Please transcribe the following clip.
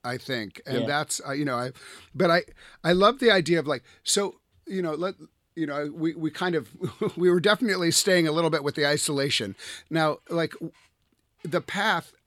I think. And yeah. that's, uh, you know, I, but I, I love the idea of like, so, you know, let, you know, we, we kind of, we were definitely staying a little bit with the isolation. Now, like w- the path